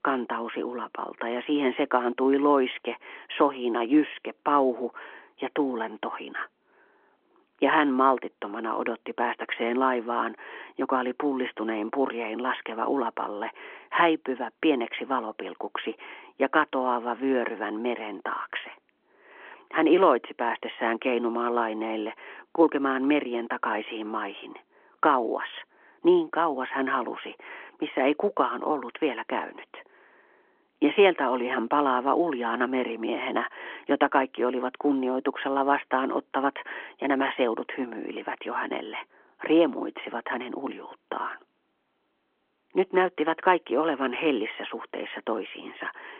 kantausi ulapalta ja siihen sekaantui loiske, sohina, jyske, pauhu ja tuulen tohina. Ja hän maltittomana odotti päästäkseen laivaan, joka oli pullistunein purjein laskeva ulapalle, häipyvä pieneksi valopilkuksi ja katoava vyöryvän meren taakse. Hän iloitsi päästessään keinumaan laineille, kulkemaan merien takaisiin maihin. Kauas, niin kauas hän halusi, missä ei kukaan ollut vielä käynyt. Ja sieltä oli hän palaava uljaana merimiehenä, jota kaikki olivat kunnioituksella vastaanottavat ja nämä seudut hymyilivät jo hänelle. Riemuitsivat hänen uljuuttaan. Nyt näyttivät kaikki olevan hellissä suhteissa toisiinsa